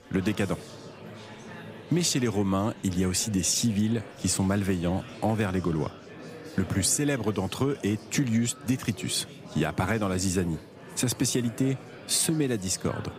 le décadent. Mais chez les Romains, il y a aussi des civils qui sont malveillants envers les Gaulois. Le plus célèbre d'entre eux est Tullius Détritus, qui apparaît dans la Zizanie. Sa spécialité, semer la discorde